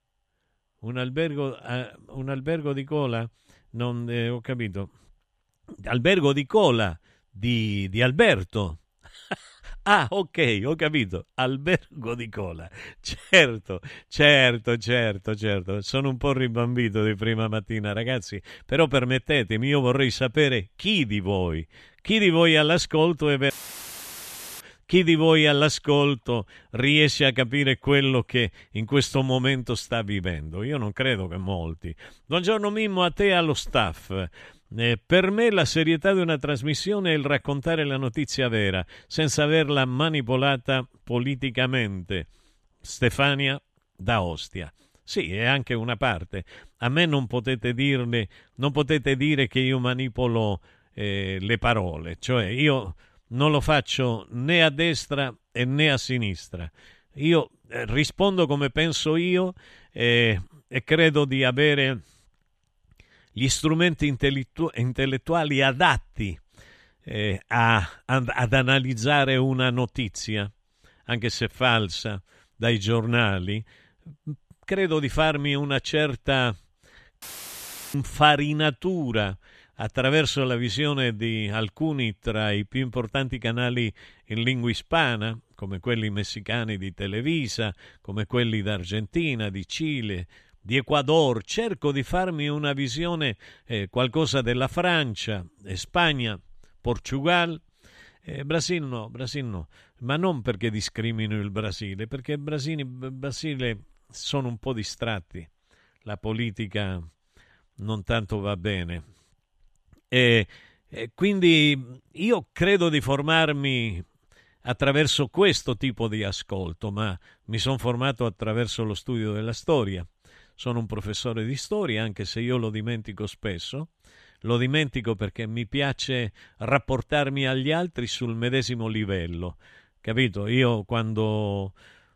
Un albergo, uh, un albergo di cola? Non eh, ho capito. Albergo di cola di, di Alberto. Ah, ok, ho capito. Albergo di Cola. Certo, certo, certo, certo. Sono un po' ribambito di prima mattina, ragazzi, però permettetemi, io vorrei sapere chi di voi, chi di voi all'ascolto è veramente chi di voi all'ascolto riesce a capire quello che in questo momento sta vivendo. Io non credo che molti. Buongiorno Mimmo a te allo staff. Eh, per me la serietà di una trasmissione è il raccontare la notizia vera, senza averla manipolata politicamente. Stefania da Ostia. Sì, è anche una parte. A me non potete dirle, non potete dire che io manipolo eh, le parole, cioè io non lo faccio né a destra e né a sinistra. Io eh, rispondo come penso io eh, e credo di avere gli strumenti intellettuali adatti eh, a, ad, ad analizzare una notizia, anche se falsa, dai giornali, credo di farmi una certa, infarinatura attraverso la visione di alcuni tra i più importanti canali in lingua ispana, come quelli messicani di Televisa, come quelli d'Argentina, di Cile, di Ecuador, cerco di farmi una visione, eh, qualcosa della Francia, Spagna, Portogallo, eh, Brasil no, Brasil no, ma non perché discrimino il Brasile, perché Brasile e Brasile sono un po' distratti, la politica non tanto va bene. E, e quindi io credo di formarmi attraverso questo tipo di ascolto, ma mi sono formato attraverso lo studio della storia. Sono un professore di storia. Anche se io lo dimentico spesso, lo dimentico perché mi piace rapportarmi agli altri sul medesimo livello. Capito? Io quando,